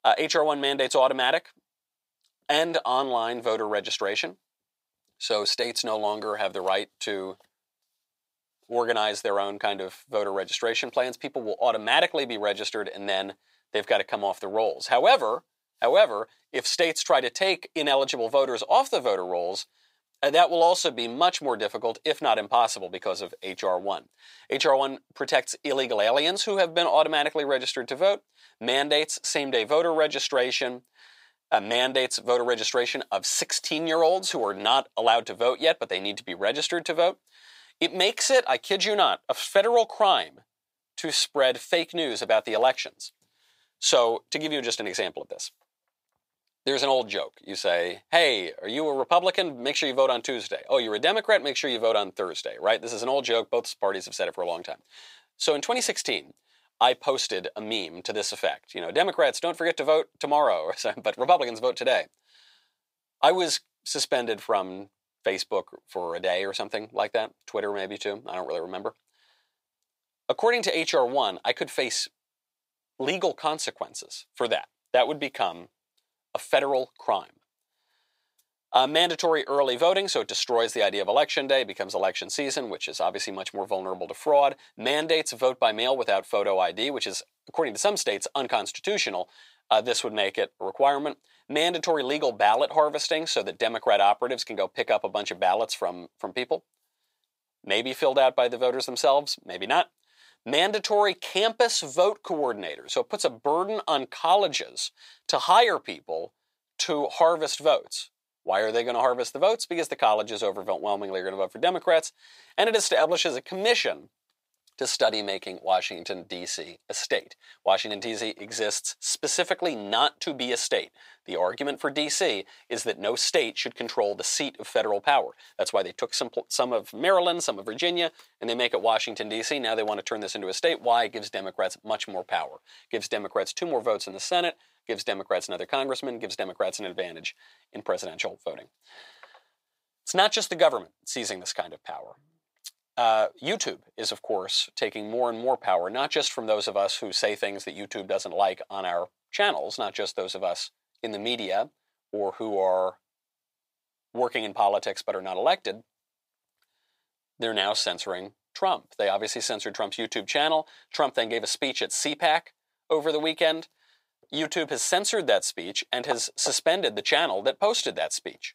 HR1 uh, mandates automatic and online voter registration, so states no longer have the right to organize their own kind of voter registration plans. People will automatically be registered, and then they've got to come off the rolls. However, however, if states try to take ineligible voters off the voter rolls, uh, that will also be much more difficult, if not impossible, because of HR1. HR1 protects illegal aliens who have been automatically registered to vote. Mandates same day voter registration, uh, mandates voter registration of 16 year olds who are not allowed to vote yet, but they need to be registered to vote. It makes it, I kid you not, a federal crime to spread fake news about the elections. So, to give you just an example of this, there's an old joke. You say, hey, are you a Republican? Make sure you vote on Tuesday. Oh, you're a Democrat? Make sure you vote on Thursday, right? This is an old joke. Both parties have said it for a long time. So, in 2016, I posted a meme to this effect. you know, Democrats don't forget to vote tomorrow, but Republicans vote today. I was suspended from Facebook for a day or something like that. Twitter maybe too. I don't really remember. According to HR1, I could face legal consequences for that. That would become a federal crime. Uh, mandatory early voting, so it destroys the idea of election day, becomes election season, which is obviously much more vulnerable to fraud. Mandates vote by mail without photo ID, which is, according to some states, unconstitutional. Uh, this would make it a requirement. Mandatory legal ballot harvesting, so that Democrat operatives can go pick up a bunch of ballots from, from people. Maybe filled out by the voters themselves, maybe not. Mandatory campus vote coordinators, so it puts a burden on colleges to hire people to harvest votes. Why are they going to harvest the votes? Because the college is overwhelmingly going to vote for Democrats. And it establishes a commission to study making Washington, D.C., a state. Washington, D.C., exists specifically not to be a state. The argument for D.C. is that no state should control the seat of federal power. That's why they took some, some of Maryland, some of Virginia, and they make it Washington, D.C. Now they want to turn this into a state. Why? It gives Democrats much more power, it gives Democrats two more votes in the Senate. Gives Democrats another congressman, gives Democrats an advantage in presidential voting. It's not just the government seizing this kind of power. Uh, YouTube is, of course, taking more and more power, not just from those of us who say things that YouTube doesn't like on our channels, not just those of us in the media or who are working in politics but are not elected. They're now censoring Trump. They obviously censored Trump's YouTube channel. Trump then gave a speech at CPAC over the weekend. YouTube has censored that speech and has suspended the channel that posted that speech.